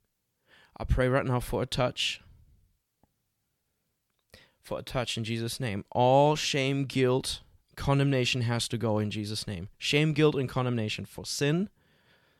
I pray right now for a touch. For a touch in Jesus name. All shame, guilt, condemnation has to go in Jesus name. Shame, guilt and condemnation for sin.